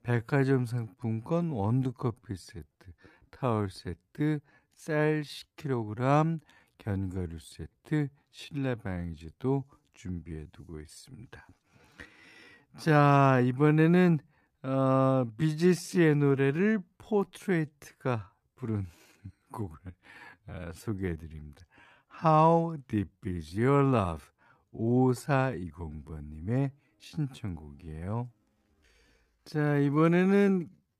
백화점 상품권 원두커피 세트 타월 세트 쌀 10kg 견과류 세트 신내방향제도 준비해두고 있습니다 자, 이번에는 어 비지스의 노래를 포트레이트가 부른 곡을 소개해 드립니다. How Deep Is Your Love 오사20번 님의 신청곡이에요. 자, 이번에는